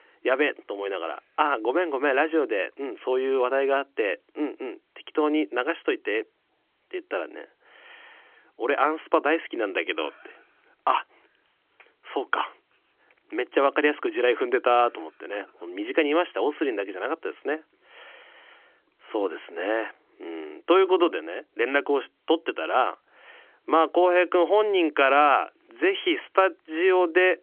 やべえ」えと思いながら「あごめんごめんラジオでうんそういう話題があってうんうん適当に流しといて」って言ったらね「俺アンスパ大好きなんだけど」って「あそうかめっちゃ分かりやすく地雷踏んでた」と思ってね身近にいましたオースリンだけじゃなかったですね。そうです、ねうんということでね連絡を取ってたらまあ浩平君本人から是非スタジオで